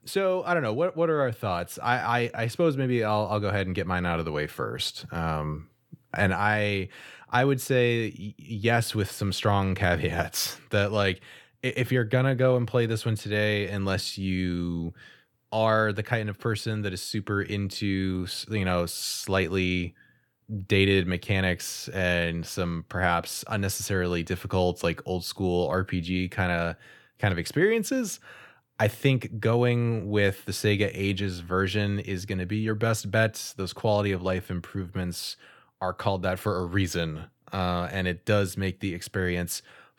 So I don't know what what are our thoughts. I, I I suppose maybe I'll I'll go ahead and get mine out of the way first. Um, and I I would say yes with some strong caveats that like if you're gonna go and play this one today, unless you are the kind of person that is super into you know slightly dated mechanics and some perhaps unnecessarily difficult like old school rpg kind of kind of experiences i think going with the sega ages version is going to be your best bet those quality of life improvements are called that for a reason uh, and it does make the experience